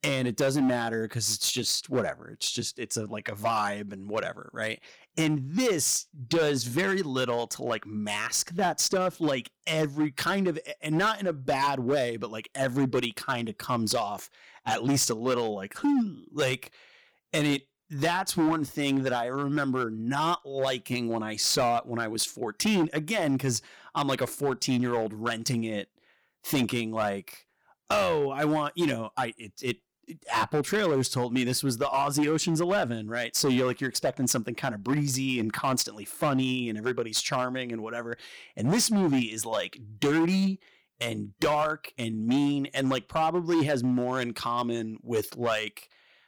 And it doesn't matter because it's just whatever. It's just, it's a like a vibe and whatever, right? And this does very little to like mask that stuff. Like every kind of and not in a bad way, but like everybody kind of comes off at least a little, like, who hmm, like, and it that's one thing that I remember not liking when I saw it when I was 14. Again, because I'm like a 14-year-old renting it, thinking like, oh, I want, you know, I it it. Apple Trailers told me this was the Aussie Ocean's 11, right? So you're like you're expecting something kind of breezy and constantly funny and everybody's charming and whatever. And this movie is like dirty and dark and mean and like probably has more in common with like